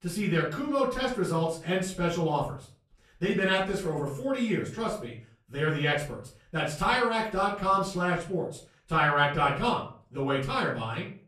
see their Kumo test results and special offers. They've been at this for over 40 years. Trust me, they're the experts. That's TireRack.com/sports. TireRack.com, the way tire buying